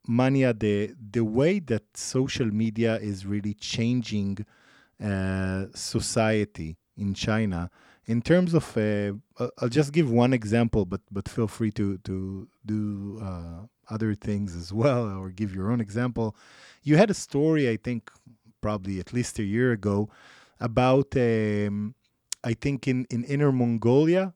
Mania, the, the way that social media is really changing uh, society in China? In terms of uh, I'll just give one example, but but feel free to to do uh, other things as well or give your own example. You had a story, I think probably at least a year ago about um, I think in, in inner Mongolia